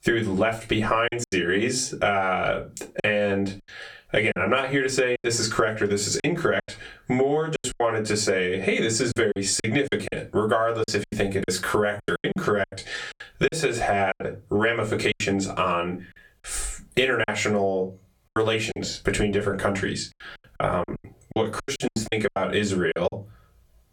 through the Left Behind series. Uh, and again, I'm not here to say this is correct or this is incorrect, more just wanted to say hey, this is very significant. Regardless if you think it is correct or incorrect, this has had ramifications on f- international relations between different countries. Um, what Christians think about Israel